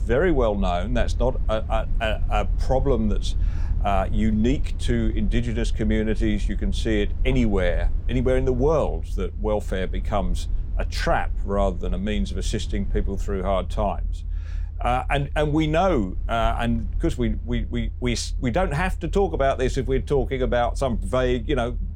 very well known. That's not a, a, a problem that's uh, unique to indigenous communities. You can see it anywhere, anywhere in the world that welfare becomes a trap rather than a means of assisting people through hard times. Uh, and and we know, uh, and because we we we we we don't have to talk about this if we're talking about some vague, you know,